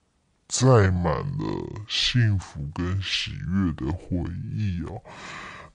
载满了幸福跟喜悦的回忆哦